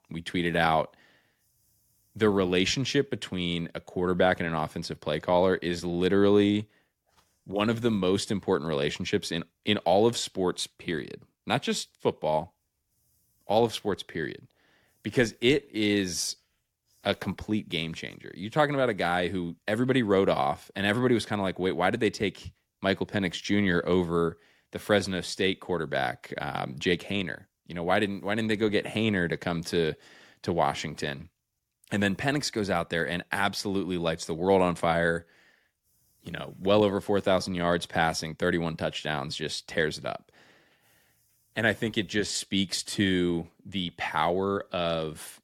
we tweeted out. The relationship between a quarterback and an offensive play caller is literally. One of the most important relationships in, in all of sports, period. Not just football, all of sports, period. Because it is a complete game changer. You're talking about a guy who everybody wrote off, and everybody was kind of like, "Wait, why did they take Michael Penix Jr. over the Fresno State quarterback um, Jake Hayner? You know, why didn't why didn't they go get Hayner to come to to Washington? And then Penix goes out there and absolutely lights the world on fire." You know, well over four thousand yards passing, thirty-one touchdowns, just tears it up. And I think it just speaks to the power of